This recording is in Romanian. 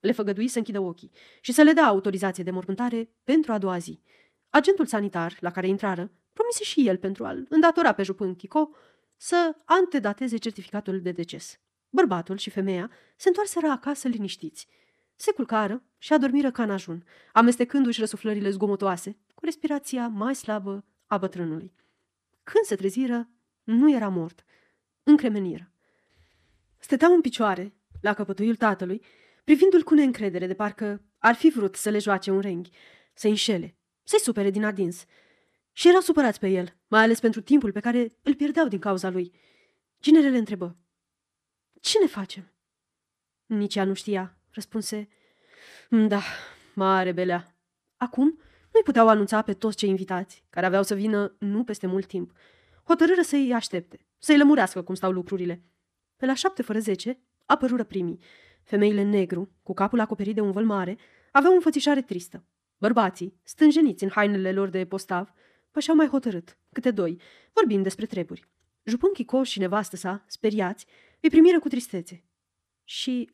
Le făgădui să închidă ochii și să le dea autorizație de mormântare pentru a doua zi. Agentul sanitar la care intrară promise și el pentru al l îndatora pe jupân Chico să antedateze certificatul de deces. Bărbatul și femeia se întoarseră acasă liniștiți. Se culcară și adormiră ca în ajun, amestecându-și răsuflările zgomotoase cu respirația mai slabă a bătrânului. Când se treziră, nu era mort, încremeniră. Stăteau în picioare, la căpătuiul tatălui, privindul l cu neîncredere, de parcă ar fi vrut să le joace un renghi, să-i înșele, să-i supere din adins. Și erau supărați pe el, mai ales pentru timpul pe care îl pierdeau din cauza lui. Ginerele întrebă. Ce ne facem?" Nicia nu știa, răspunse. Da..." mare belea. Acum nu-i puteau anunța pe toți cei invitați, care aveau să vină nu peste mult timp. Hotărâre să-i aștepte, să-i lămurească cum stau lucrurile. Pe la șapte fără zece apărură primii. Femeile negru, cu capul acoperit de un văl mare, aveau o înfățișare tristă. Bărbații, stânjeniți în hainele lor de postav, pășeau mai hotărât câte doi, vorbind despre treburi. Jupun Chico și nevastă sa, speriați, îi primiră cu tristețe. Și